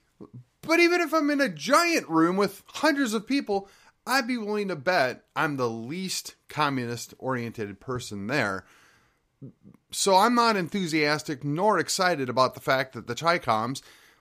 But even if I'm in a giant room with hundreds of people, I'd be willing to bet I'm the least communist oriented person there. So I'm not enthusiastic nor excited about the fact that the TICOMs